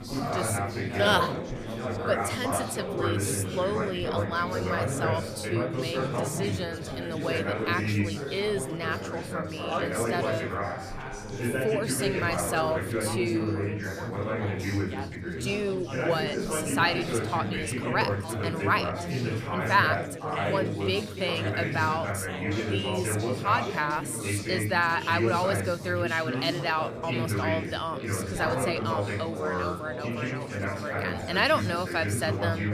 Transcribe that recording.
just ugh. But tentatively, slowly allowing myself to make decisions in the way that actually is natural for me instead of forcing myself to do what society has taught me is correct and right. In fact, one big thing about these podcasts is that I would always go through and I would edit out almost all of the ums because I would say um over and over and over and over and over again. And I don't know if I've said them